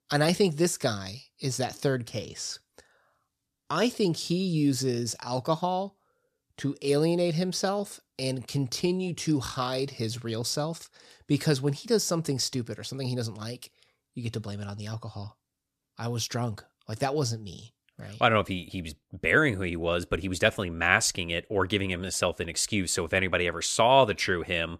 and i think this guy is that third case I think he uses alcohol to alienate himself and continue to hide his real self because when he does something stupid or something he doesn't like, you get to blame it on the alcohol. I was drunk. Like that wasn't me, right? Well, I don't know if he, he was bearing who he was, but he was definitely masking it or giving himself an excuse. So if anybody ever saw the true him